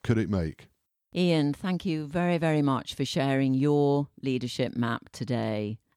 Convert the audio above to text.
could it make? Ian, thank you very, very much for sharing your leadership map today